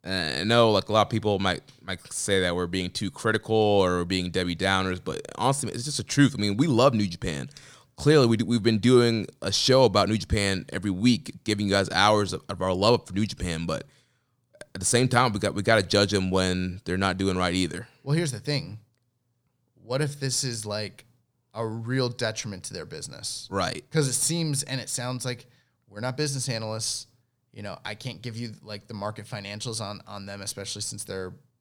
I know, like a lot of people might might say that we're being too critical or being Debbie Downers, but honestly, it's just the truth. I mean, we love New Japan. Clearly, we do, we've been doing a show about New Japan every week, giving you guys hours of, of our love for New Japan. But at the same time, we got we got to judge them when they're not doing right either. Well, here's the thing. What if this is like. A real detriment to their business. Right. Because it seems and it sounds like we're not business analysts. You know, I can't give you like the market financials on on them, especially since they're